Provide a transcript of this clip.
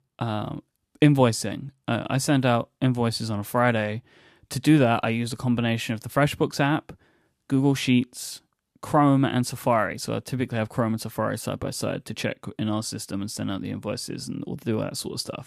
uh, invoicing. Uh, I send out invoices on a Friday. To do that, I use a combination of the FreshBooks app, Google Sheets, Chrome, and Safari. So I typically have Chrome and Safari side by side to check in our system and send out the invoices and all we'll the do that sort of